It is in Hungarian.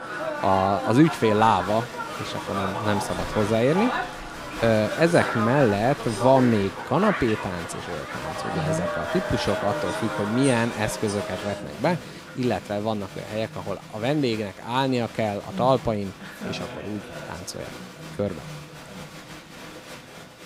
a, az ügyfél láva, és akkor nem nem szabad hozzáérni. Ezek mellett van még kanapétánc és öltánc, ugye uh-huh. ezek a típusok attól függ, hogy milyen eszközöket vetnek be, illetve vannak olyan helyek, ahol a vendégnek állnia kell a talpain, és akkor úgy táncolják. Körbe.